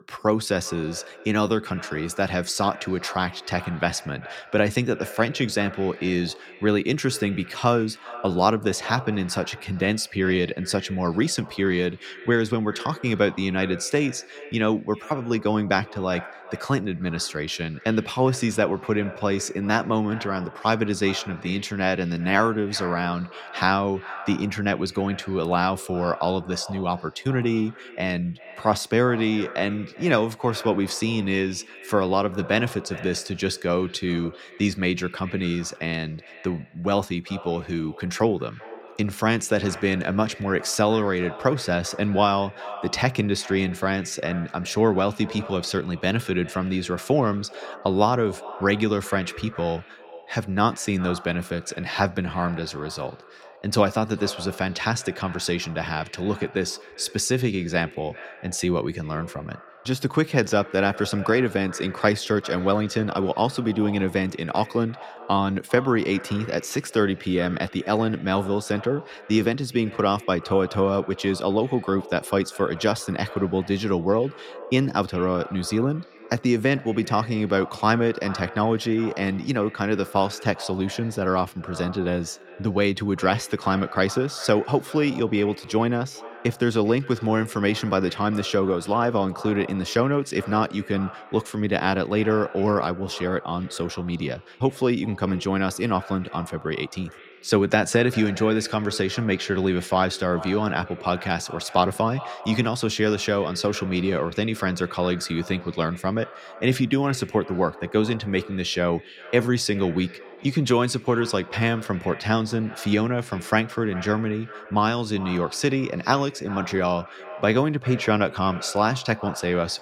processes in other countries that have sought to attract tech investment but i think that the french example is really interesting because a lot of this happened in such a condensed period and such a more recent period whereas when we're talking about the united states you know we're probably going back to like the clinton administration and the policies that were put in place in that moment around the privatization of the internet and the narratives around how the internet was going to allow for all of this new opportunity and Prosperity. And, you know, of course, what we've seen is for a lot of the benefits of this to just go to these major companies and the wealthy people who control them. In France, that has been a much more accelerated process. And while the tech industry in France and I'm sure wealthy people have certainly benefited from these reforms, a lot of regular French people have not seen those benefits and have been harmed as a result. And so I thought that this was a fantastic conversation to have to look at this specific example and see what we can learn from it. Just a quick heads up that after some great events in Christchurch and Wellington, I will also be doing an event in Auckland on February 18th at 6:30 p.m. at the Ellen Melville Centre. The event is being put off by Toa Toa, which is a local group that fights for a just and equitable digital world in Aotearoa, New Zealand. At the event, we'll be talking about climate and technology and, you know, kind of the false tech solutions that are often presented as the way to address the climate crisis. So hopefully you'll be able to join us. If there's a link with more information by the time the show goes live, I'll include it in the show notes. If not, you can look for me to add it later or I will share it on social media. Hopefully you can come and join us in Auckland on February 18th. So with that said, if you enjoy this conversation, make sure to leave a five-star review on Apple Podcasts or Spotify. You can also share the show on social media or with any friends or colleagues who you think would learn from it. And if you do want to support the work that goes into making this show every single week, you can join supporters like Pam from Port Townsend, Fiona from Frankfurt in Germany, Miles in New York City, and Alex in Montreal by going to patreon.com slash techwontsaveus